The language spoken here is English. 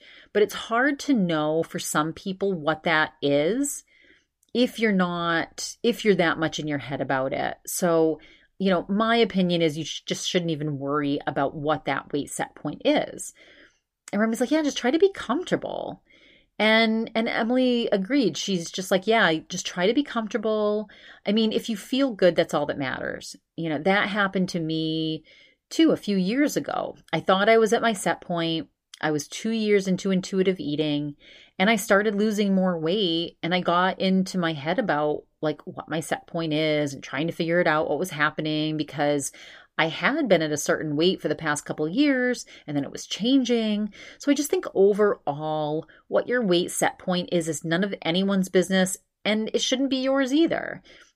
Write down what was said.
but it's hard to know for some people what that is if you're not if you're that much in your head about it so you know my opinion is you sh- just shouldn't even worry about what that weight set point is and Remy's like yeah just try to be comfortable and and emily agreed she's just like yeah just try to be comfortable i mean if you feel good that's all that matters you know that happened to me Too a few years ago, I thought I was at my set point. I was two years into intuitive eating and I started losing more weight and I got into my head about like what my set point is and trying to figure it out what was happening because I had been at a certain weight for the past couple years and then it was changing. So I just think overall, what your weight set point is is none of anyone's business and it shouldn't be yours either.